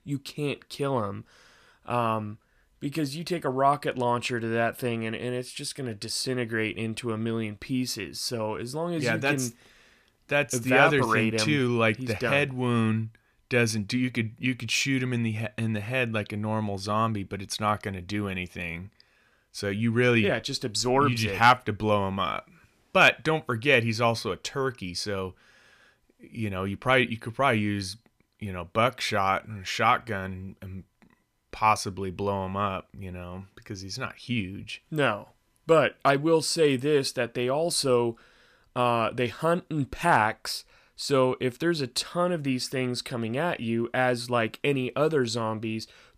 you can't kill him, um, because you take a rocket launcher to that thing, and, and it's just gonna disintegrate into a million pieces. So as long as yeah, you that's can that's the other thing him, too. Like the dumb. head wound doesn't do. You could you could shoot him in the he, in the head like a normal zombie, but it's not gonna do anything. So you really yeah it just absorbs. You just it. have to blow him up, but don't forget he's also a turkey. So, you know you probably you could probably use you know buckshot and shotgun and possibly blow him up. You know because he's not huge. No, but I will say this that they also, uh, they hunt in packs. So if there's a ton of these things coming at you as like any other zombies,